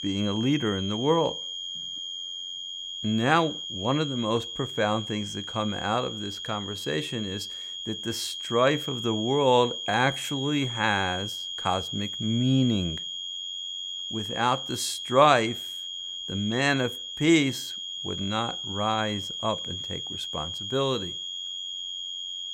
being a leader in the world. Now, one of the most profound things that come out of this conversation is that the strife of the world actually has cosmic meaning. Without the strife, the man of peace would not rise up and take responsibility.